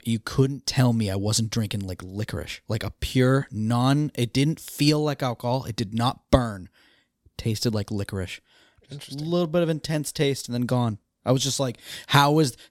you couldn't tell me i wasn't drinking like licorice like a pure non it didn't feel like alcohol it did not burn it tasted like licorice Interesting. Just a little bit of intense taste and then gone i was just like how is